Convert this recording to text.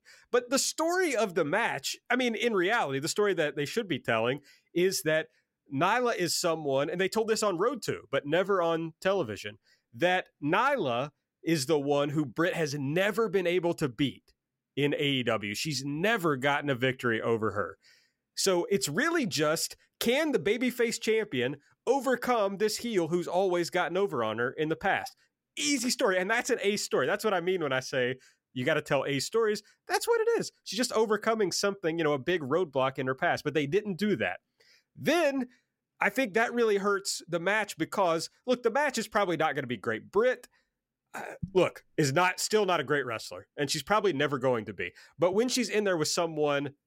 But the story of the match, I mean, in reality, the story that they should be telling is that Nyla is someone, and they told this on Road 2, but never on television, that Nyla is the one who Britt has never been able to beat in AEW. She's never gotten a victory over her. So it's really just can the babyface champion overcome this heel who's always gotten over on her in the past? easy story and that's an A story that's what i mean when i say you got to tell A stories that's what it is she's just overcoming something you know a big roadblock in her past but they didn't do that then i think that really hurts the match because look the match is probably not going to be great brit uh, look is not still not a great wrestler and she's probably never going to be but when she's in there with someone